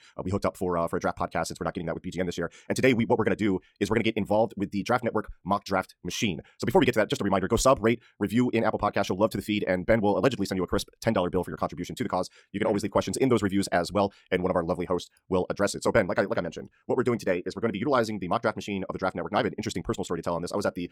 uh, we hooked up for uh, for a draft podcast since we're not getting that with BGN this year. And today, we what we're gonna do is we're gonna get involved with the Draft Network Mock Draft Machine. So before we get to that, just a reminder: go sub, rate. Review in Apple Podcast show love to the feed and Ben will allegedly send you a crisp ten dollar bill for your contribution to the cause. You can right. always leave questions in those reviews as well. And one of our lovely hosts will address it. So, Ben, like I like I mentioned, what we're doing today is we're going to be utilizing the mock draft machine of the draft network. Now I have an interesting personal story to tell on this. I was at the